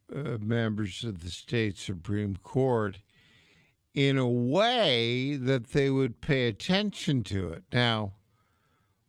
uh, members of the state Supreme Court in a way that they would pay attention to it. Now,